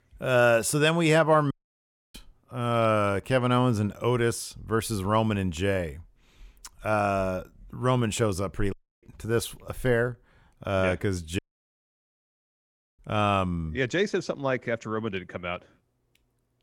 so then we have our main uh Kevin Owens and Otis versus Roman and Jay. Uh, Roman shows up pretty late to this affair because uh, yeah. Jay Um Yeah, Jay said something like after Roman didn't come out,